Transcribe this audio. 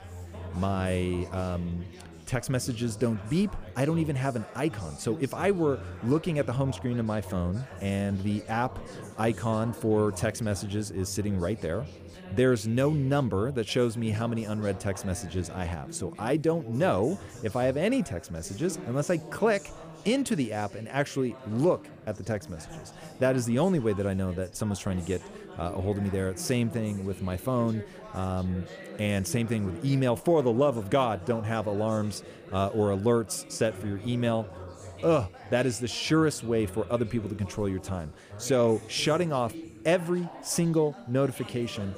My um Text messages don't beep. I don't even have an icon. So, if I were looking at the home screen of my phone and the app icon for text messages is sitting right there, there's no number that shows me how many unread text messages I have. So, I don't know if I have any text messages unless I click into the app and actually look at the text messages. That is the only way that I know that someone's trying to get a hold of me there. It's same thing with my phone. Um, and same thing with email for the love of God don't have alarms uh, or alerts set for your email. Ugh, that is the surest way for other people to control your time. So shutting off every single notification